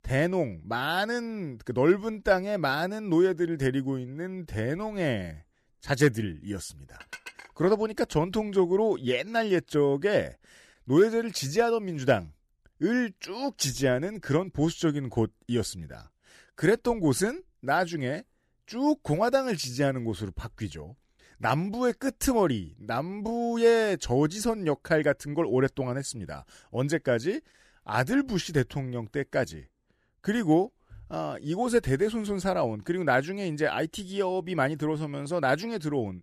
대농, 많은 그 넓은 땅에 많은 노예들을 데리고 있는 대농의 자제들이었습니다. 그러다 보니까 전통적으로 옛날 옛적에 노예들을 지지하던 민주당을 쭉 지지하는 그런 보수적인 곳이었습니다. 그랬던 곳은 나중에 쭉 공화당을 지지하는 곳으로 바뀌죠. 남부의 끄트머리, 남부의 저지선 역할 같은 걸 오랫동안 했습니다. 언제까지? 아들 부시 대통령 때까지. 그리고 아, 이곳에 대대손손 살아온 그리고 나중에 이제 IT 기업이 많이 들어서면서 나중에 들어온